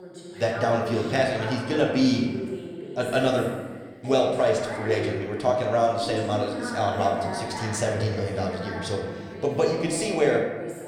that downfield passing, I mean, he's gonna be a, another well priced free agent i mean we're talking around the same amount as, as Allen robinson 16 17 million dollars a year so but but you could see where